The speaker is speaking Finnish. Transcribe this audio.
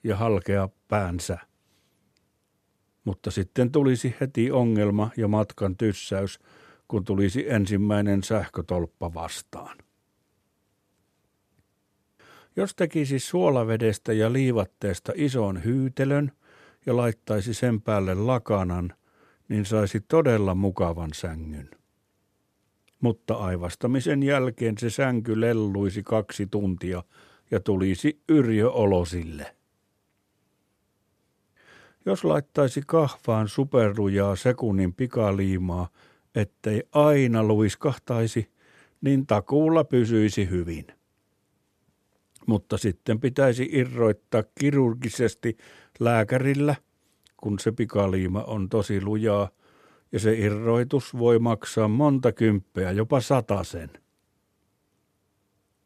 ja halkea päänsä. Mutta sitten tulisi heti ongelma ja matkan tyssäys, kun tulisi ensimmäinen sähkötolppa vastaan. Jos tekisi suolavedestä ja liivatteesta ison hyytelön ja laittaisi sen päälle lakanan, niin saisi todella mukavan sängyn mutta aivastamisen jälkeen se sänky lelluisi kaksi tuntia ja tulisi yrjöolosille. Jos laittaisi kahvaan superlujaa sekunnin pikaliimaa, ettei aina luiskahtaisi, niin takuulla pysyisi hyvin. Mutta sitten pitäisi irroittaa kirurgisesti lääkärillä, kun se pikaliima on tosi lujaa, ja se irroitus voi maksaa monta kymppeä, jopa sataisen.